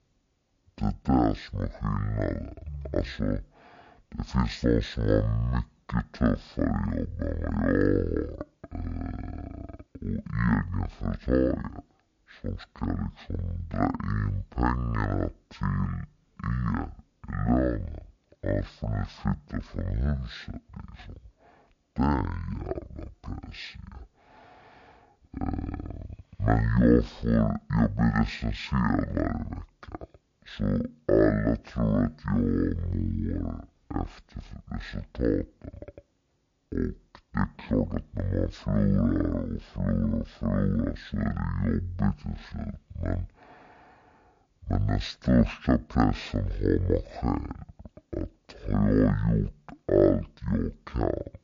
Det är det som är skillnaden. Mm. Alltså, det finns de som har mycket tuffare jobb än vad jag har. Och egenföretagare som ska liksom dra in pengarna till er i lönen. Annars får ni flytta från huset. Liksom. Det är en jävla press. Men jag, får, jag blir recenserad varje vecka. Så alla tror att jag mår efter resultaten. Och det är klart att när man förlorar och förlorar och förlorar så är det jobbigt i slut. Men, men den största pressen har man själv. Att Har jag gjort allt jag kan?